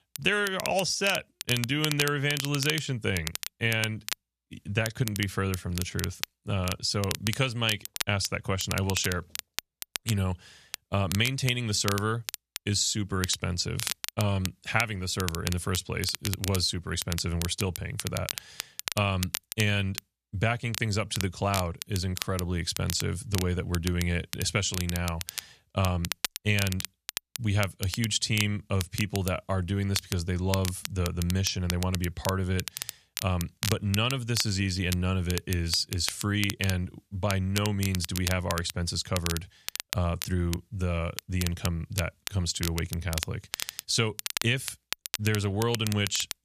They're all set and doing their evangelization thing." And that couldn't be further from the truth. Uh, so, because Mike asked that question, I will share. You know, uh, maintaining the server is super expensive. Um, having the server in the first place is, was super expensive, and we're still paying for that. Um, and backing things up to the cloud is incredibly expensive the way that we're doing it, especially now. Um, and we have a huge team of people that are doing this because they love the the mission and they want to be a part of it. Um, but none of this is easy, and none of it is is free. And by no means do we have our expenses covered. Uh, through the the income that comes to Awaken Catholic, so if there's a world in which